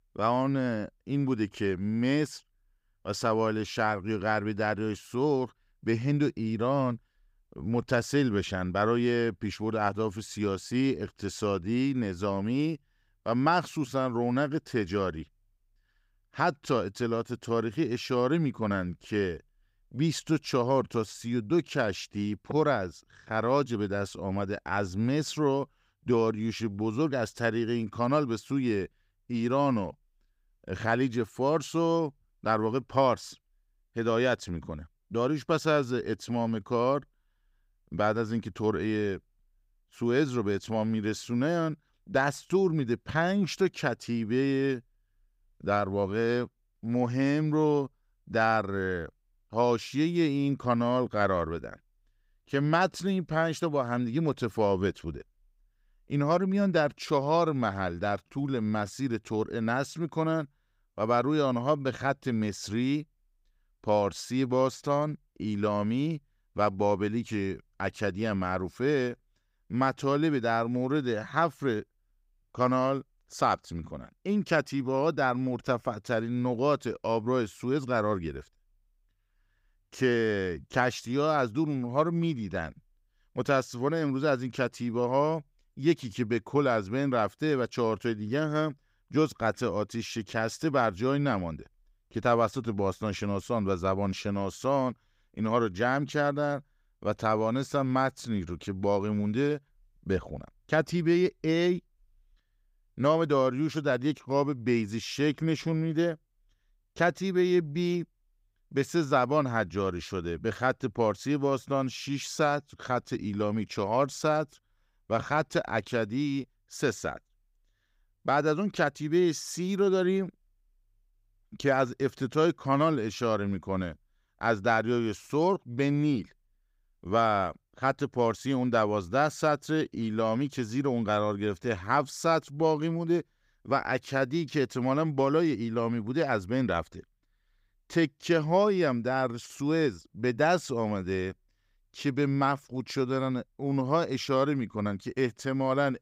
و آن این بوده که مصر و سوال شرقی و غربی دریای سرخ به هند و ایران متصل بشن برای پیشبرد اهداف سیاسی، اقتصادی، نظامی و مخصوصا رونق تجاری. حتی اطلاعات تاریخی اشاره می کنند که 24 تا 32 کشتی پر از خراج به دست آمده از مصر رو داریوش بزرگ از طریق این کانال به سوی ایران و خلیج فارس و در واقع پارس هدایت میکنه داریش پس از اتمام کار بعد از اینکه ترعه سوئز رو به اتمام میرسونه دستور میده پنج تا کتیبه در واقع مهم رو در حاشیه این کانال قرار بدن که متن این پنج تا با همدیگه متفاوت بوده اینها رو میان در چهار محل در طول مسیر ترعه نصب میکنن و بر روی آنها به خط مصری، پارسی باستان، ایلامی و بابلی که اکدی هم معروفه مطالب در مورد حفر کانال ثبت می کنن. این کتیبه ها در مرتفع ترین نقاط آبراه سوئز قرار گرفت که کشتی ها از دور اونها رو می دیدن. متاسفانه امروز از این کتیبه ها یکی که به کل از بین رفته و چهارتای دیگه هم جز قطع شکسته بر جای نمانده که توسط باستانشناسان و زبانشناسان اینها رو جمع کردن و توانستم متنی رو که باقی مونده بخونم کتیبه ای, ای نام داریوش رو در یک قاب بیزی شکل نشون میده کتیبه بی به سه زبان هجاری شده به خط پارسی باستان 600 خط ایلامی 400 و خط اکدی 300 بعد از اون کتیبه سی رو داریم که از افتتاح کانال اشاره میکنه از دریای سرخ به نیل و خط پارسی اون دوازده سطر ایلامی که زیر اون قرار گرفته هفت سطر باقی مونده و اکدی که احتمالاً بالای ایلامی بوده از بین رفته تکه هایی هم در سوئز به دست آمده که به مفقود شدن اونها اشاره میکنن که احتمالا